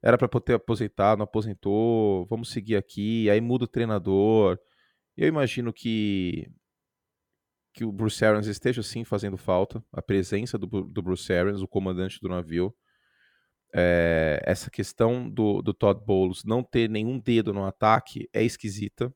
era para poder aposentar, não aposentou vamos seguir aqui, aí muda o treinador eu imagino que que o Bruce Arians esteja sim fazendo falta a presença do, do Bruce Arians, o comandante do navio é, essa questão do, do Todd Bowles não ter nenhum dedo no ataque é esquisita